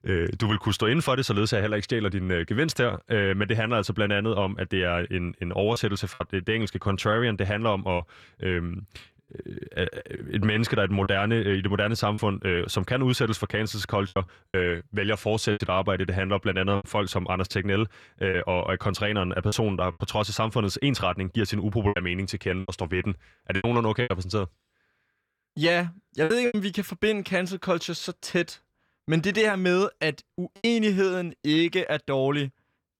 øh, du vil kunne stå inden for det, således jeg heller ikke stjæler din øh, gevinst der, øh, men det handler altså blandt andet om, at det er en, en oversættelse fra det, det engelske contrarian, det handler om at... Øh, et menneske, der er et moderne, i det moderne samfund, som kan udsættes for cancel culture, vælger at fortsætte sit arbejde. Det handler blandt andet om folk som Anders Tegnell og, og kontræneren af personen, der på trods af samfundets ensretning giver sin upopulære mening til kende og står ved den. Er det nogen nogenlunde okay repræsentere? Ja, jeg ved ikke, om vi kan forbinde cancel culture så tæt, men det er det her med, at uenigheden ikke er dårlig.